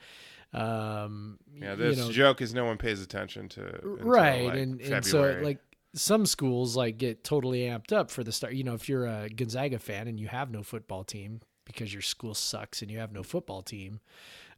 the you know, joke is no one pays attention to right, all, like, and, and so like some schools like get totally amped up for the start. You know, if you're a Gonzaga fan and you have no football team. Because your school sucks and you have no football team,